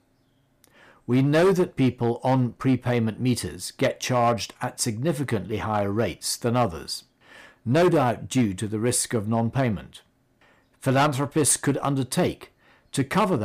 We know that people on prepayment meters get charged at significantly higher rates than others, no doubt due to the risk of non payment. Philanthropists could undertake to cover